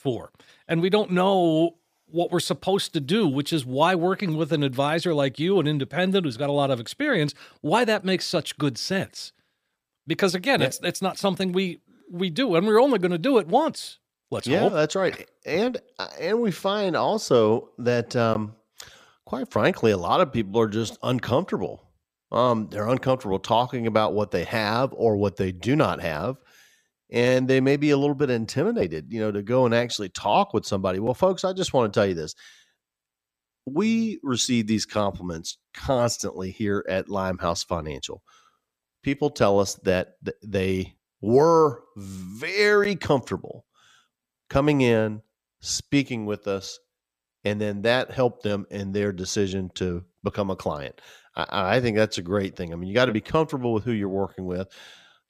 and we don't know what we're supposed to do, which is why working with an advisor like you, an independent who's got a lot of experience, why that makes such good sense. Because again, yeah. it's it's not something we we do, and we're only going to do it once. Let's yeah, go. that's right. And and we find also that um, quite frankly, a lot of people are just uncomfortable. Um, they're uncomfortable talking about what they have or what they do not have. And they may be a little bit intimidated, you know, to go and actually talk with somebody. Well, folks, I just want to tell you this: we receive these compliments constantly here at Limehouse Financial. People tell us that th- they were very comfortable coming in, speaking with us, and then that helped them in their decision to become a client. I, I think that's a great thing. I mean, you got to be comfortable with who you're working with.